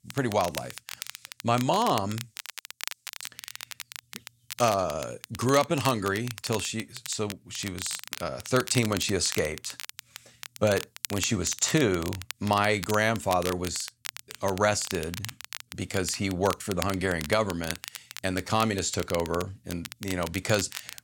pretty wild life. My mom uh grew up in Hungary till she. So she was uh, thirteen when she escaped, but when she was two. My grandfather was arrested because he worked for the Hungarian government and the communists took over. And, you know, because